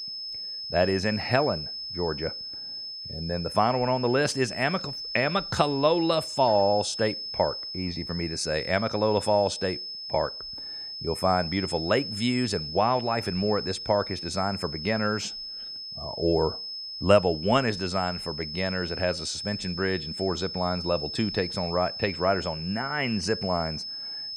that is in helen georgia and then the final one on the list is Amical- amicalola falls state park easy for me to say amicalola falls state park You'll find beautiful lake views and wildlife and more at this park. It's designed for beginners uh, or level 1 is designed for beginners. It has a suspension bridge and four zip lines. Level 2 takes on takes riders on nine zip lines